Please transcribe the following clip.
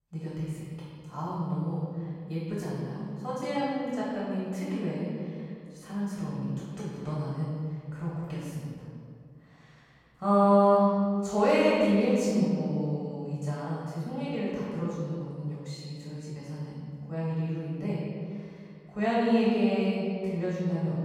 네 곁에 있을게. 아우 너무 예쁘지 않나요? 서지음 작가님 특유의 아주 사랑스러움이 뚝뚝 묻어나는 그런 곡이었습니다. 아, 저의 비밀 친구이자 제속 얘기를 다 들어주는 거는 역시 저희 집에 사는 고양이 리루인데, 고양이에게 들려준다면